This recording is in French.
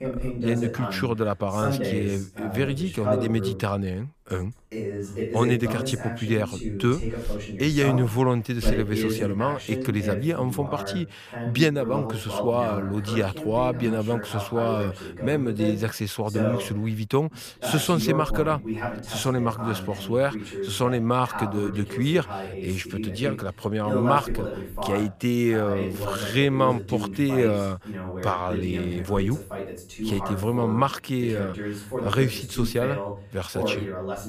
euh, y a une culture de l'apparence qui est véridique. On est des Méditerranéens, un. On est des quartiers populaires, deux. Et il y a une volonté de s'élever socialement et que les habits en font partie. Bien avant que ce soit l'Audi A3, bien avant que ce soit même des accessoires de luxe Louis Vuitton, ce sont ces marques-là. Ce sont les marques de sportswear, ce sont les marques de, de cuir. Et je peux te dire que la première marque qui a été vraiment portée par les voyous, qui a été vraiment marquée réussite sociale, Versace.